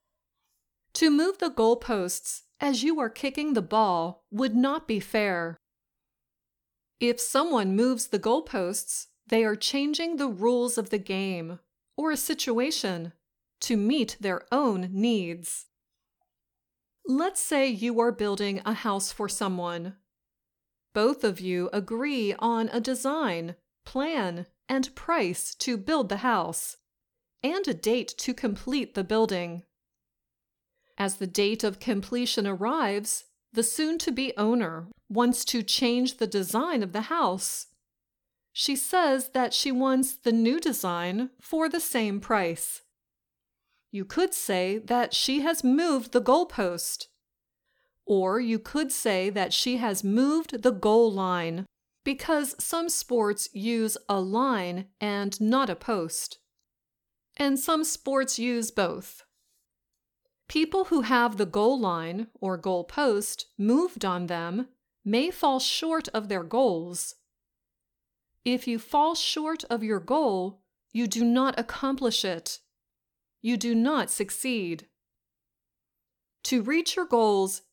To move the goalposts as you are kicking the ball would not be fair. If someone moves the goalposts, they are changing the rules of the game. Or a situation to meet their own needs. Let's say you are building a house for someone. Both of you agree on a design, plan, and price to build the house, and a date to complete the building. As the date of completion arrives, the soon to be owner wants to change the design of the house. She says that she wants the new design for the same price. You could say that she has moved the goalpost. Or you could say that she has moved the goal line because some sports use a line and not a post. And some sports use both. People who have the goal line or goal post moved on them may fall short of their goals. If you fall short of your goal, you do not accomplish it. You do not succeed. To reach your goals,